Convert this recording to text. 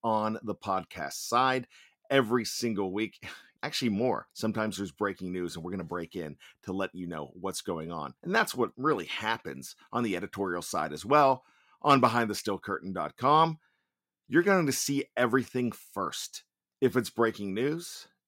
on the podcast side every single week. Actually, more. Sometimes there's breaking news, and we're going to break in to let you know what's going on. And that's what really happens on the editorial side as well. On BehindTheSteelCurtain.com, you're going to see everything first. If it's breaking news,